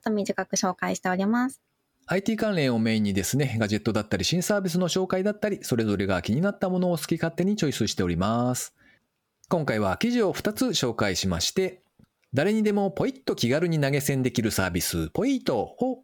と短く紹介しております IT 関連をメインにですねガジェットだったり新サービスの紹介だったりそれぞれが気になったものを好き勝手にチョイスしております今回は記事を2つ紹介しまして誰にでもポイッと気軽に投げ銭できるサービスポイートを